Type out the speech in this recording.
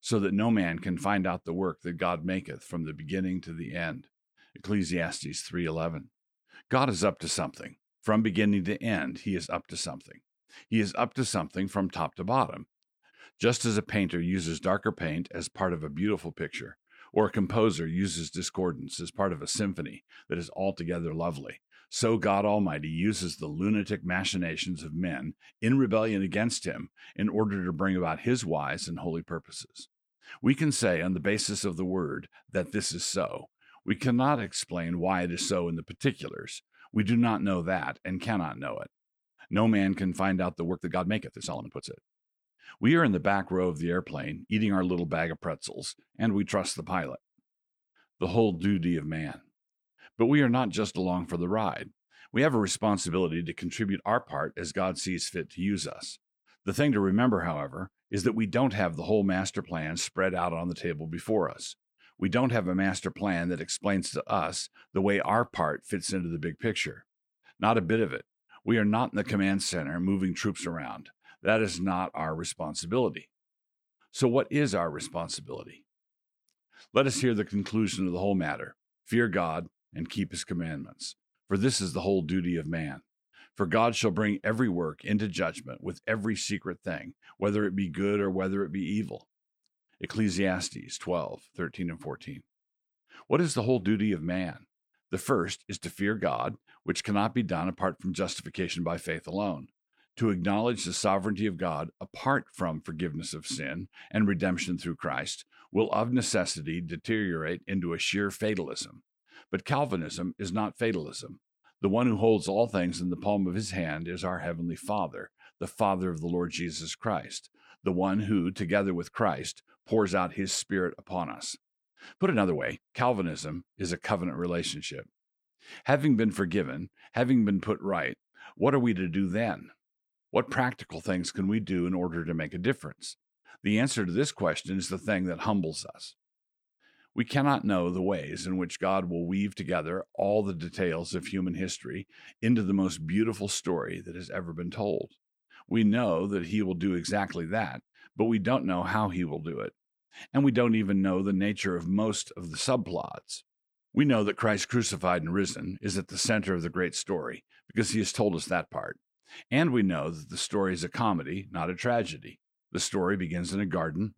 so that no man can find out the work that God maketh from the beginning to the end. Ecclesiastes 3:11. God is up to something. From beginning to end, He is up to something. He is up to something from top to bottom. Just as a painter uses darker paint as part of a beautiful picture, or a composer uses discordance as part of a symphony that is altogether lovely, so God Almighty uses the lunatic machinations of men in rebellion against Him in order to bring about His wise and holy purposes. We can say, on the basis of the Word, that this is so. We cannot explain why it is so in the particulars. We do not know that and cannot know it. No man can find out the work that God maketh, as Solomon puts it. We are in the back row of the airplane, eating our little bag of pretzels, and we trust the pilot. The whole duty of man. But we are not just along for the ride. We have a responsibility to contribute our part as God sees fit to use us. The thing to remember, however, is that we don't have the whole master plan spread out on the table before us. We don't have a master plan that explains to us the way our part fits into the big picture. Not a bit of it. We are not in the command center moving troops around. That is not our responsibility. So, what is our responsibility? Let us hear the conclusion of the whole matter fear God and keep His commandments, for this is the whole duty of man. For God shall bring every work into judgment with every secret thing, whether it be good or whether it be evil. Ecclesiastes 12:13 and 14. What is the whole duty of man? The first is to fear God, which cannot be done apart from justification by faith alone. To acknowledge the sovereignty of God apart from forgiveness of sin and redemption through Christ will of necessity deteriorate into a sheer fatalism. But Calvinism is not fatalism. The one who holds all things in the palm of his hand is our Heavenly Father, the Father of the Lord Jesus Christ, the one who, together with Christ, pours out his Spirit upon us. Put another way, Calvinism is a covenant relationship. Having been forgiven, having been put right, what are we to do then? What practical things can we do in order to make a difference? The answer to this question is the thing that humbles us. We cannot know the ways in which God will weave together all the details of human history into the most beautiful story that has ever been told. We know that He will do exactly that, but we don't know how He will do it. And we don't even know the nature of most of the subplots. We know that Christ crucified and risen is at the center of the great story, because He has told us that part. And we know that the story is a comedy, not a tragedy. The story begins in a garden